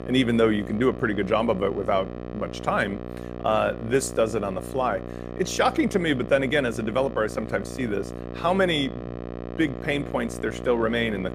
And even though you can do a pretty good job of it without much time, uh, this does it on the fly. It's shocking to me, but then again, as a developer, I sometimes see this. How many big pain points there still remain in the